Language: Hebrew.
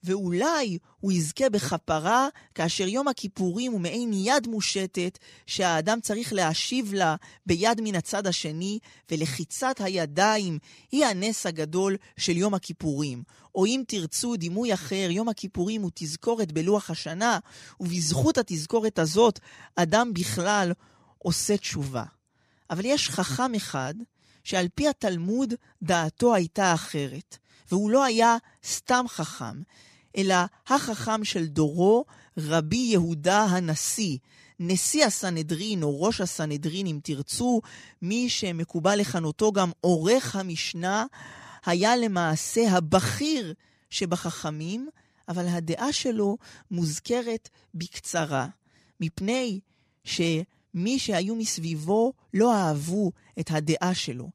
ואולי הוא יזכה בכפרה כאשר יום הכיפורים הוא מעין יד מושטת שהאדם צריך להשיב לה ביד מן הצד השני ולחיצת הידיים היא הנס הגדול של יום הכיפורים. או אם תרצו דימוי אחר, יום הכיפורים הוא תזכורת בלוח השנה ובזכות התזכורת הזאת אדם בכלל עושה תשובה. אבל יש חכם אחד שעל פי התלמוד דעתו הייתה אחרת, והוא לא היה סתם חכם, אלא החכם של דורו, רבי יהודה הנשיא. נשיא הסנהדרין, או ראש הסנהדרין, אם תרצו, מי שמקובל לכנותו גם עורך המשנה, היה למעשה הבכיר שבחכמים, אבל הדעה שלו מוזכרת בקצרה, מפני ש... מי שהיו מסביבו לא אהבו את הדעה שלו,